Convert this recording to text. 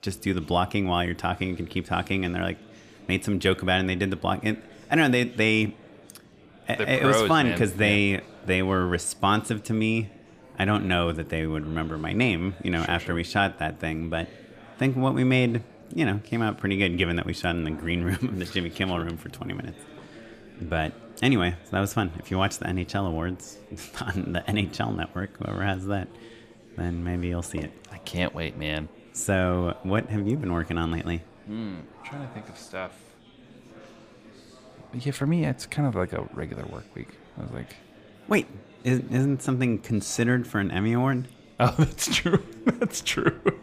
just do the blocking while you're talking and can keep talking and they're like made some joke about it and they did the block it, i don't know they they they're it pros, was fun because they they were responsive to me i don't know that they would remember my name you know sure, after sure. we shot that thing but I think what we made you know came out pretty good given that we shot in the green room in the jimmy kimmel room for 20 minutes but Anyway, so that was fun. If you watch the NHL Awards on the NHL Network, whoever has that, then maybe you'll see it. I can't wait, man. So, what have you been working on lately? Hmm, I'm trying to think of stuff. Yeah, for me, it's kind of like a regular work week. I was like, wait, is, isn't something considered for an Emmy Award? Oh, that's true. That's true.